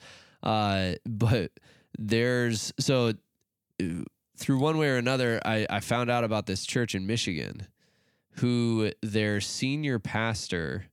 Uh, but there's so through one way or another, I, I found out about this church in Michigan, who their senior pastor,